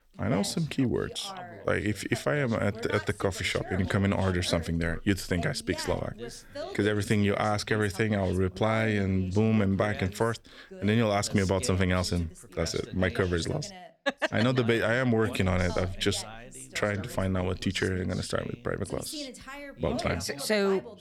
I know some keywords. Like if, if I am at the, at the coffee shop and you come and order something there, you'd think I speak Slovak. Because everything you ask, everything, I'll reply and boom and back and forth. And then you'll ask me about something else and that's it. My cover is lost. I know the base. I am working on it. i have just trying to find out what teacher I'm going to start with private class. Okay, so